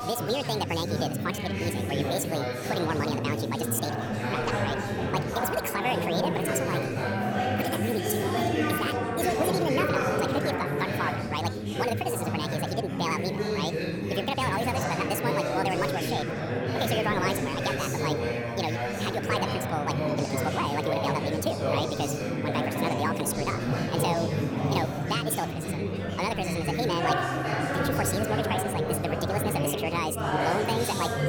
this weird thing that bernanke did this quantitative easing where you're basically putting more money on the balance sheet by just stating it practically yeah. right like it was really clever and creative but it's also like what did that really do like is that is, was it even enough in other words like could he have got, gotten farther right like one of the criticisms of bernanke is that he didn't bail out lehman right if you were going to bail out all these others but not this one like well they were in much worse shape okay so you're drawing a line somewhere i get that but like you know you, had you applied that principle like in the principled way like you would have bailed out lehman too right because one bank versus another they all kind of screwed up and so you know that is still a criticism another criticism is that hey man like didn't you foresee this mortgage crisis like this the ridiculousness of the securitized loan things that like